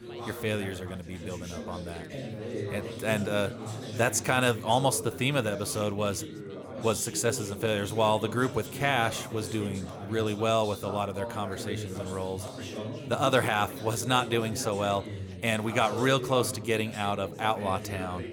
your failures are going to be building up on that, and and uh. That's kind of almost the theme of the episode was was successes and failures while the group with Cash was doing really well with a lot of their conversations and roles the other half was not doing so well and we got real close to getting out of Outlaw Town